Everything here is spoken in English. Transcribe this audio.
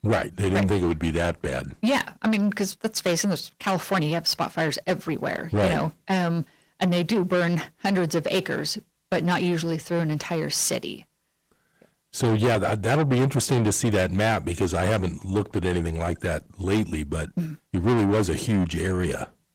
Right. They didn't right. think it would be that bad. Yeah. I mean, because let's face it, California, you have spot fires everywhere, right. you know, um, and they do burn hundreds of acres, but not usually through an entire city. So, yeah, that, that'll be interesting to see that map because I haven't looked at anything like that lately, but it really was a huge area